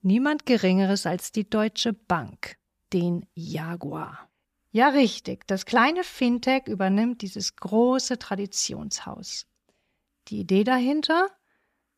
niemand Geringeres als die Deutsche Bank. Den Jaguar. Ja, richtig. Das kleine Fintech übernimmt dieses große Traditionshaus. Die Idee dahinter?